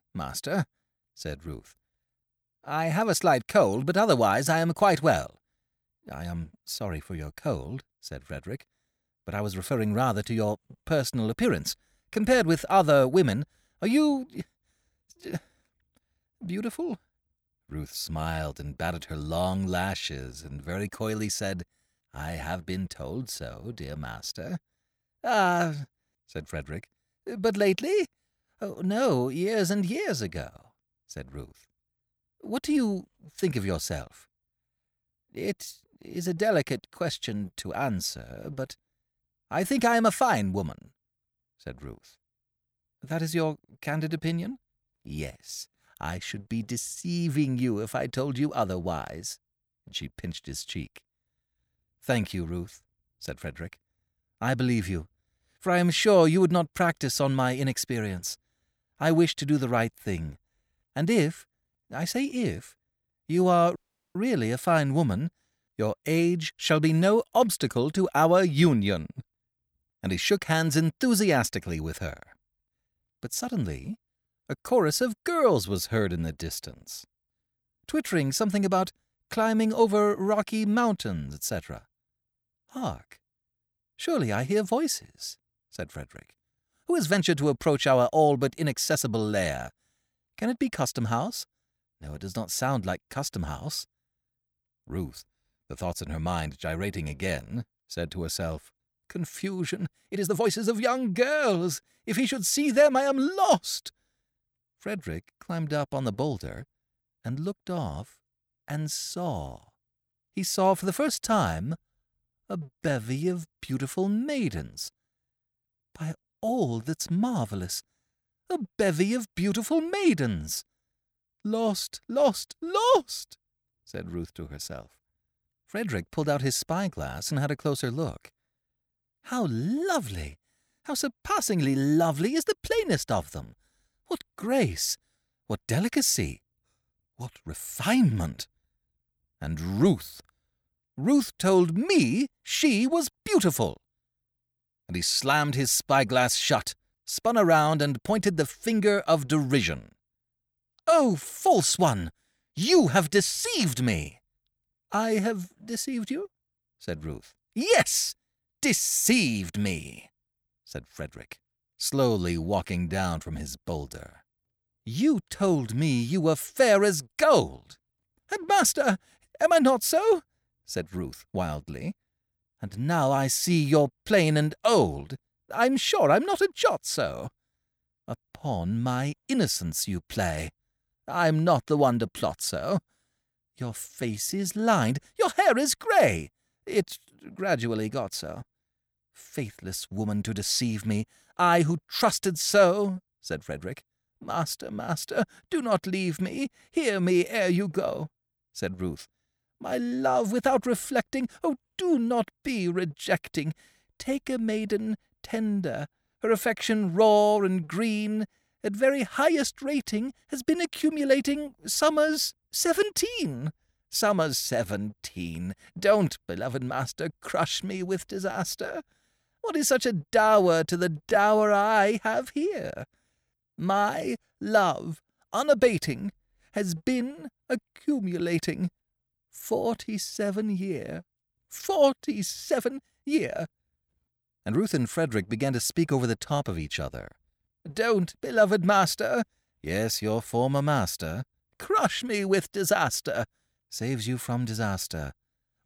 Master, said Ruth. I have a slight cold, but otherwise I am quite well. I am sorry for your cold, said Frederick, but I was referring rather to your personal appearance. Compared with other women, are you. beautiful? Ruth smiled and batted her long lashes, and very coyly said, "I have been told so, dear master." "Ah!" Uh, said Frederick. "But lately?" Oh, "No, years and years ago," said Ruth. "What do you think of yourself?" "It is a delicate question to answer, but I think I am a fine woman," said Ruth. "That is your candid opinion?" "Yes. I should be deceiving you if I told you otherwise." And she pinched his cheek. "Thank you, Ruth," said Frederick. "I believe you, for I am sure you would not practise on my inexperience. I wish to do the right thing, and if-I say if-you are really a fine woman, your age shall be no obstacle to our union." And he shook hands enthusiastically with her. But suddenly- a chorus of girls was heard in the distance, twittering something about climbing over rocky mountains, etc. Hark! Surely I hear voices, said Frederick. Who has ventured to approach our all but inaccessible lair? Can it be Custom House? No, it does not sound like Custom House. Ruth, the thoughts in her mind gyrating again, said to herself, Confusion! It is the voices of young girls! If he should see them, I am lost! Frederick climbed up on the boulder and looked off and saw. He saw for the first time a bevy of beautiful maidens. By all that's marvelous, a bevy of beautiful maidens. Lost, lost, lost, said Ruth to herself. Frederick pulled out his spyglass and had a closer look. How lovely, how surpassingly lovely is the plainest of them. What grace! What delicacy! What refinement! And Ruth! Ruth told me she was beautiful! And he slammed his spyglass shut, spun around, and pointed the finger of derision. Oh, false one! You have deceived me! I have deceived you, said Ruth. Yes! Deceived me! said Frederick. Slowly walking down from his boulder. You told me you were fair as gold! And master, am I not so? said Ruth, wildly. And now I see you're plain and old. I'm sure I'm not a jot so. Upon my innocence you play. I'm not the one to plot so. Your face is lined. Your hair is gray. It gradually got so faithless woman to deceive me i who trusted so said frederick master master do not leave me hear me ere you go said ruth my love without reflecting oh do not be rejecting take a maiden tender her affection raw and green at very highest rating has been accumulating summers 17 summers 17 don't beloved master crush me with disaster what is such a dower to the dower I have here? My love, unabating, Has been accumulating Forty seven year, Forty seven year!" And ruth and Frederick began to speak over the top of each other. "Don't, beloved master!" Yes, your former master!" "Crush me with disaster!" "Saves you from disaster!"